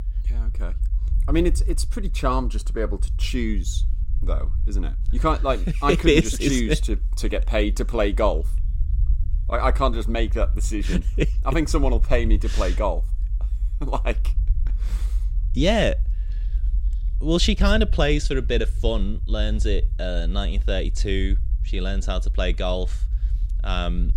Yeah, okay. I mean, it's it's pretty charming just to be able to choose, though, isn't it? You can't like I couldn't just choose to to get paid to play golf. Like, I can't just make that decision. I think someone will pay me to play golf like yeah well she kind of plays for a bit of fun learns it uh 1932 she learns how to play golf um